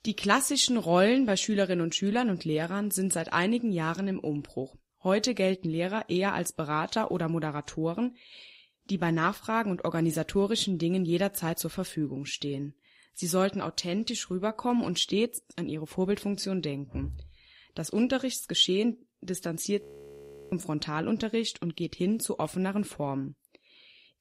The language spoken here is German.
Die klassischen Rollen bei Schülerinnen und Schülern und Lehrern sind seit einigen Jahren im Umbruch. Heute gelten Lehrer eher als Berater oder Moderatoren, die bei Nachfragen und organisatorischen Dingen jederzeit zur Verfügung stehen. Sie sollten authentisch rüberkommen und stets an ihre Vorbildfunktion denken. Das Unterrichtsgeschehen distanziert ständigem Frontalunterricht und geht hin zu offeneren Formen.